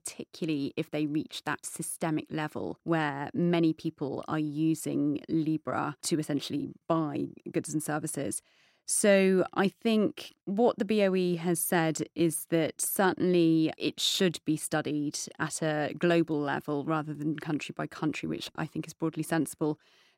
if they reach that systemic level where many people are using Libra to essentially buy goods and services. So, I think what the BOE has said is that certainly it should be studied at a global level rather than country by country, which I think is broadly sensible.